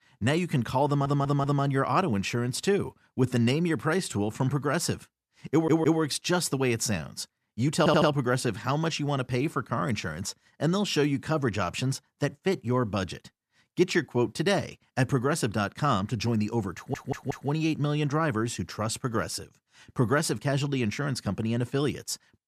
Now you can call them on your auto insurance too with the Name Your Price tool from Progressive. It works just the way it sounds. You tell Progressive how much you want to pay for car insurance, and they'll show you coverage options that fit your budget. Get your quote today at progressive.com to join the over 28 million drivers who trust Progressive. Progressive Casualty Insurance Company and Affiliates.